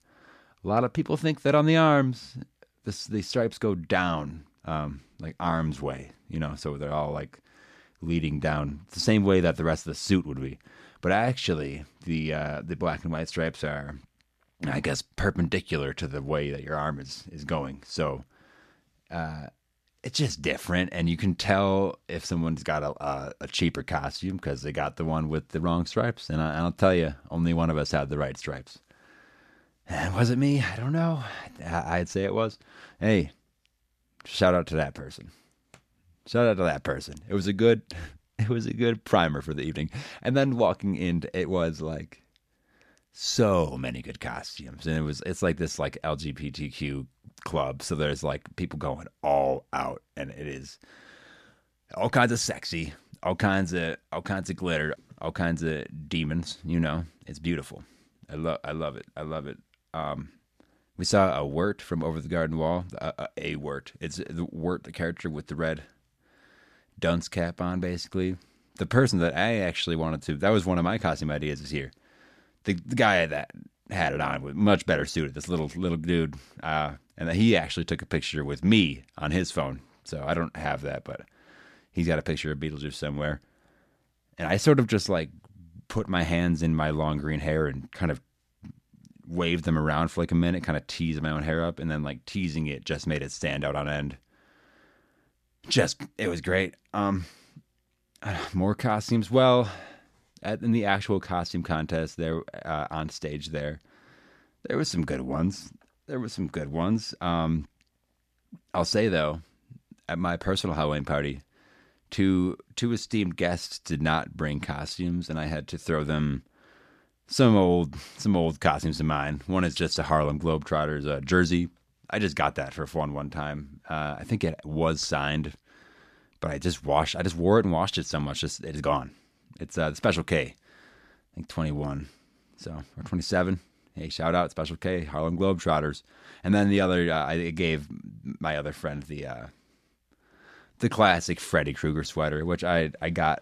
a lot of people think that on the arms the the stripes go down um like arms way you know so they're all like leading down the same way that the rest of the suit would be but actually the uh the black and white stripes are i guess perpendicular to the way that your arm is is going so uh it's just different and you can tell if someone's got a, a, a cheaper costume because they got the one with the wrong stripes and, I, and i'll tell you only one of us had the right stripes and was it me i don't know I, i'd say it was hey shout out to that person shout out to that person it was a good it was a good primer for the evening and then walking in it was like so many good costumes, and it was—it's like this, like LGBTQ club. So there's like people going all out, and it is all kinds of sexy, all kinds of, all kinds of glitter, all kinds of demons. You know, it's beautiful. I love, I love it. I love it. Um, we saw a Wurt from Over the Garden Wall. Uh, a Wurt. It's the Wurt, the character with the red dunce cap on. Basically, the person that I actually wanted to—that was one of my costume ideas—is here. The, the guy that had it on was much better suited. This little little dude, uh, and he actually took a picture with me on his phone. So I don't have that, but he's got a picture of Beetlejuice somewhere. And I sort of just like put my hands in my long green hair and kind of waved them around for like a minute, kind of teasing my own hair up, and then like teasing it just made it stand out on end. Just it was great. Um, more costumes. Well. At, in the actual costume contest, there uh, on stage, there, there were some good ones. There were some good ones. Um, I'll say though, at my personal Halloween party, two two esteemed guests did not bring costumes, and I had to throw them some old some old costumes of mine. One is just a Harlem Globetrotters uh, jersey. I just got that for fun one time. Uh, I think it was signed, but I just washed. I just wore it and washed it so much. Just, it is gone it's uh the special K I think 21 so or 27 hey shout out special K Harlem Globetrotters, and then the other uh, i gave my other friend the uh the classic Freddy Krueger sweater which i i got